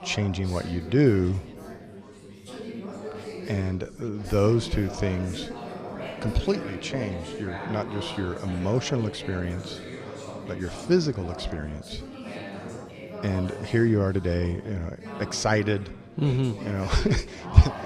changing what you do. And those two things completely changed your not just your emotional experience, but your physical experience. And here you are today, you know, excited, mm-hmm. you know.